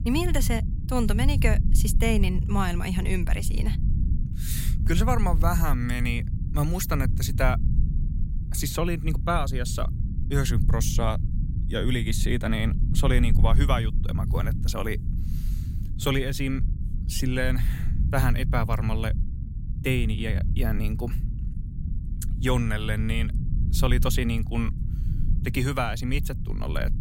Niin miltä se tuntui? Menikö siis teinin maailma ihan ympäri siinä? Kyllä se varmaan vähän meni. Mä muistan, että sitä, siis se oli niinku pääasiassa 90 prossaa ja ylikin siitä, niin se oli niin vaan hyvä juttu. Ja mä koen, että se oli, se oli esim. silleen vähän epävarmalle teini ja, ja niinku Jonnelle, niin se oli tosi niinku, teki hyvää esim. itsetunnolle,